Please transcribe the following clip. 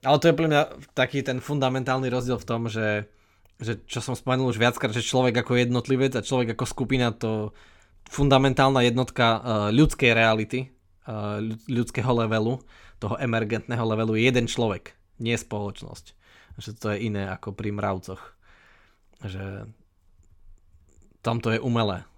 ale to je pre mňa taký ten fundamentálny rozdiel v tom že že čo som spomenul už viackrát, že človek ako jednotlivec a človek ako skupina to fundamentálna jednotka ľudskej reality, ľudského levelu, toho emergentného levelu je jeden človek, nie spoločnosť. Že to je iné ako pri mravcoch. Že tamto je umelé.